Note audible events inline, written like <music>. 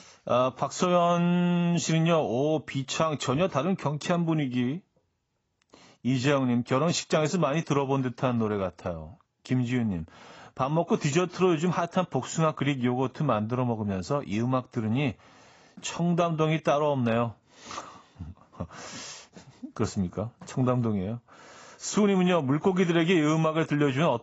아, 박서연씨는요 오 비창 전혀 다른 경쾌한 분위기 이재영님 결혼식장에서 많이 들어본 듯한 노래 같아요 김지윤님 밥먹고 디저트로 요즘 핫한 복숭아 그릭 요거트 만들어 먹으면서 이 음악 들으니 청담동이 따로 없네요 <laughs> 그렇습니까 청담동이에요 수우님은요, 물고기들에게 음악을 들려주면